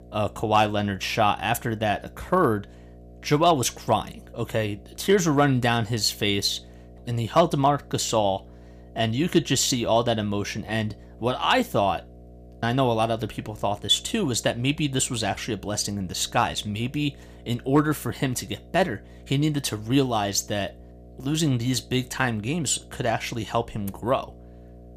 uh, Kawhi Leonard shot after that occurred, Joel was crying, okay? The tears were running down his face, and he held Mark Gasol, and you could just see all that emotion. And what I thought, and I know a lot of other people thought this too, was that maybe this was actually a blessing in disguise. Maybe in order for him to get better, he needed to realize that. Losing these big time games could actually help him grow.